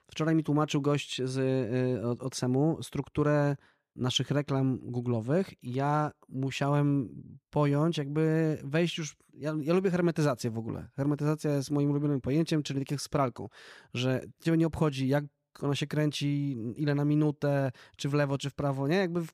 wczoraj mi tłumaczył gość z, od, od semu strukturę. Naszych reklam googlowych, ja musiałem pojąć, jakby wejść już. Ja, ja lubię hermetyzację w ogóle. Hermetyzacja jest moim ulubionym pojęciem, czyli tak jak z pralką, że Cię nie obchodzi, jak ona się kręci, ile na minutę, czy w lewo, czy w prawo. Nie, jakby